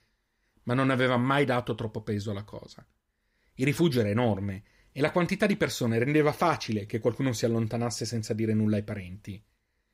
ma non aveva mai dato troppo peso alla cosa. Il rifugio era enorme e la quantità di persone rendeva facile che qualcuno si allontanasse senza dire nulla ai parenti,